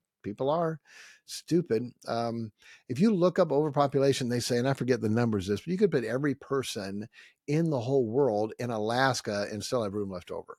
people are stupid um, if you look up overpopulation they say and i forget the numbers this but you could put every person in the whole world in alaska and still have room left over